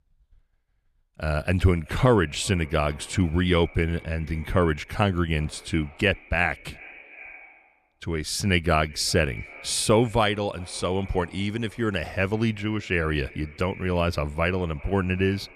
uh, and to encourage synagogues to reopen and encourage congregants to get back to a synagogue setting. So vital and so important. Even if you're in a heavily Jewish area, you don't realize how vital and important it is.